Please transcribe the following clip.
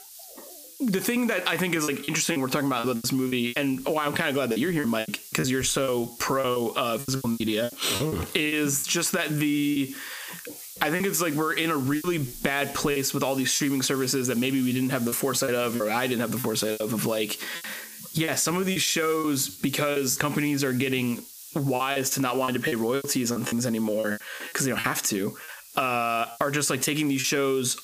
the thing that I think is like interesting we're talking about about this movie, and oh, I'm kinda of glad that you're here, Mike, because you're so pro uh, physical media oh. is just that the I think it's like we're in a really bad place with all these streaming services that maybe we didn't have the foresight of, or I didn't have the foresight of. Of like, yeah, some of these shows, because companies are getting wise to not wanting to pay royalties on things anymore, because they don't have to, uh, are just like taking these shows